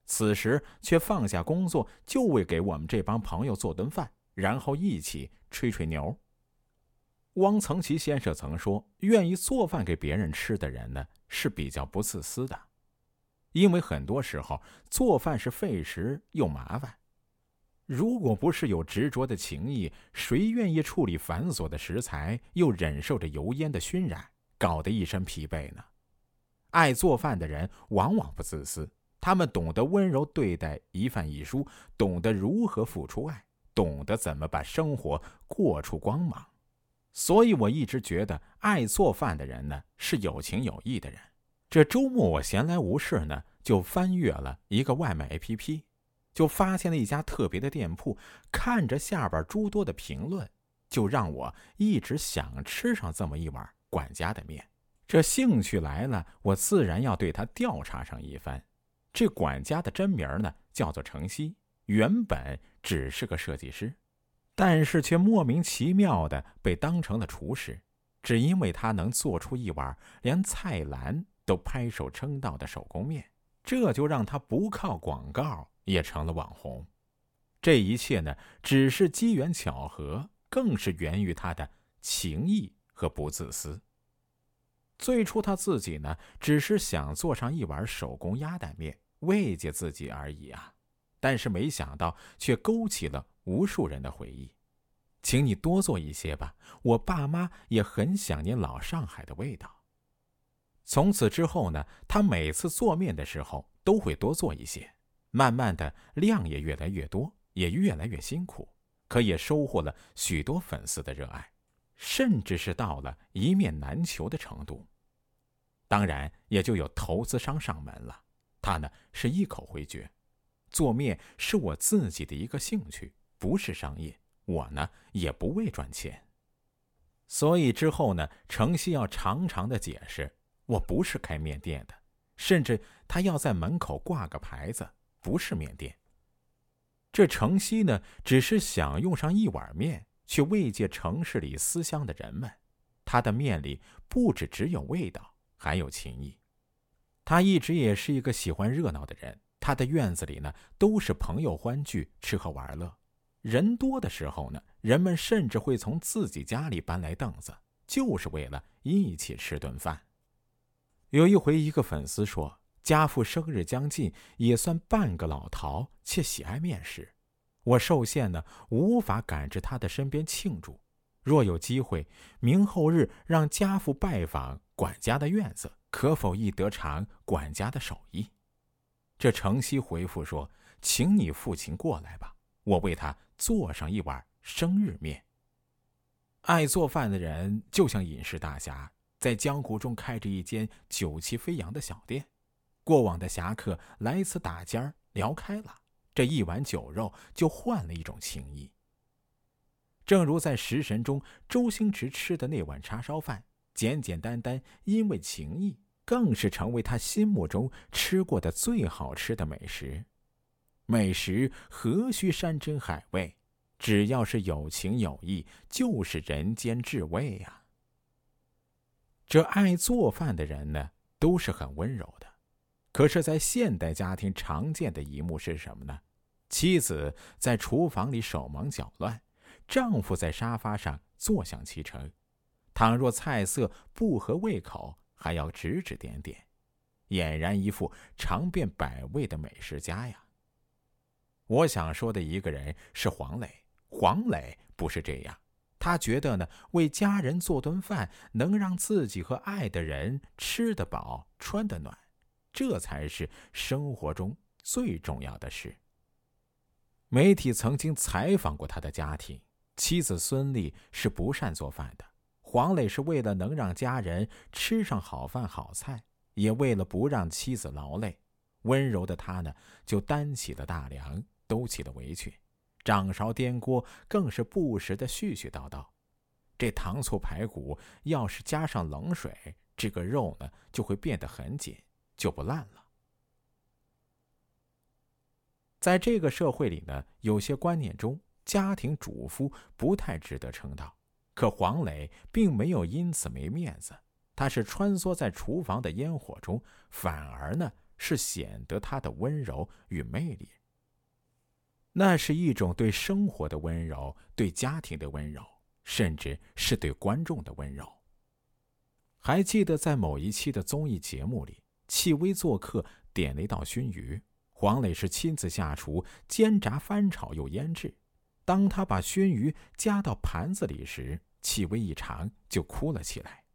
此时却放下工作，就为给我们这帮朋友做顿饭，然后一起吹吹牛。汪曾祺先生曾说：“愿意做饭给别人吃的人呢，是比较不自私的，因为很多时候做饭是费时又麻烦。如果不是有执着的情谊，谁愿意处理繁琐的食材，又忍受着油烟的熏染？”搞得一身疲惫呢。爱做饭的人往往不自私，他们懂得温柔对待一饭一蔬，懂得如何付出爱，懂得怎么把生活过出光芒。所以我一直觉得，爱做饭的人呢是有情有义的人。这周末我闲来无事呢，就翻阅了一个外卖 A P P，就发现了一家特别的店铺。看着下边诸多的评论，就让我一直想吃上这么一碗。管家的面，这兴趣来了，我自然要对他调查上一番。这管家的真名呢，叫做程曦，原本只是个设计师，但是却莫名其妙的被当成了厨师，只因为他能做出一碗连菜篮都拍手称道的手工面，这就让他不靠广告也成了网红。这一切呢，只是机缘巧合，更是源于他的情谊。和不自私。最初他自己呢，只是想做上一碗手工鸭蛋面慰藉自己而已啊，但是没想到却勾起了无数人的回忆。请你多做一些吧，我爸妈也很想念老上海的味道。从此之后呢，他每次做面的时候都会多做一些，慢慢的量也越来越多，也越来越辛苦，可也收获了许多粉丝的热爱。甚至是到了一面难求的程度，当然也就有投资商上门了。他呢是一口回绝：“做面是我自己的一个兴趣，不是商业。我呢也不为赚钱。”所以之后呢，程西要常常的解释：“我不是开面店的。”甚至他要在门口挂个牌子：“不是面店。”这程西呢，只是想用上一碗面。去慰藉城市里思乡的人们，他的面里不只只有味道，还有情谊。他一直也是一个喜欢热闹的人，他的院子里呢都是朋友欢聚、吃喝玩乐。人多的时候呢，人们甚至会从自己家里搬来凳子，就是为了一起吃顿饭。有一回，一个粉丝说：“家父生日将近，也算半个老陶，且喜爱面食。”我受限呢，无法赶至他的身边庆祝。若有机会，明后日让家父拜访管家的院子，可否亦得尝管家的手艺？这程西回复说：“请你父亲过来吧，我为他做上一碗生日面。”爱做饭的人就像隐士大侠，在江湖中开着一间酒旗飞扬的小店，过往的侠客来此打尖儿，聊开了。这一碗酒肉就换了一种情谊，正如在《食神》中，周星驰吃的那碗叉烧饭，简简单单,单，因为情谊，更是成为他心目中吃过的最好吃的美食。美食何须山珍海味，只要是有情有义，就是人间至味呀。这爱做饭的人呢，都是很温柔的，可是，在现代家庭常见的一幕是什么呢？妻子在厨房里手忙脚乱，丈夫在沙发上坐享其成。倘若菜色不合胃口，还要指指点点，俨然一副尝遍百味的美食家呀。我想说的一个人是黄磊，黄磊不是这样，他觉得呢，为家人做顿饭，能让自己和爱的人吃得饱、穿得暖，这才是生活中最重要的事。媒体曾经采访过他的家庭，妻子孙俪是不善做饭的。黄磊是为了能让家人吃上好饭好菜，也为了不让妻子劳累，温柔的他呢就担起了大梁，兜起了围裙，掌勺颠锅，更是不时的絮絮叨叨。这糖醋排骨要是加上冷水，这个肉呢就会变得很紧，就不烂了。在这个社会里呢，有些观念中，家庭主妇不太值得称道。可黄磊并没有因此没面子，他是穿梭在厨房的烟火中，反而呢是显得他的温柔与魅力。那是一种对生活的温柔，对家庭的温柔，甚至是对观众的温柔。还记得在某一期的综艺节目里，戚薇做客点了一道熏鱼。黄磊是亲自下厨煎炸翻炒又腌制。当他把熏鱼夹到盘子里时，气味一长就哭了起来，